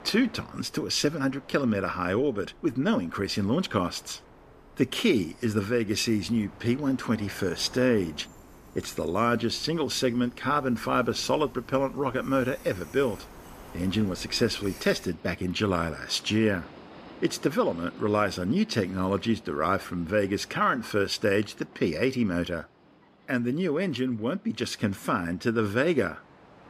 tonnes to a 700km high orbit with no increase in launch costs. The key is the Vega C's new P 120 first stage. It's the largest single-segment carbon-fibre solid-propellant rocket motor ever built. The engine was successfully tested back in July last year. Its development relies on new technologies derived from Vega's current first stage, the P80 motor. And the new engine won't be just confined to the Vega.